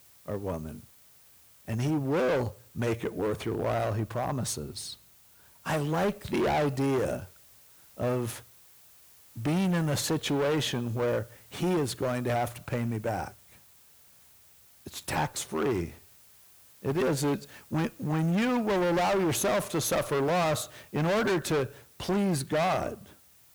or woman. And he will make it worth your while. He promises. I like the idea of. Being in a situation where he is going to have to pay me back. It's tax free. It is. It's when you will allow yourself to suffer loss in order to please God,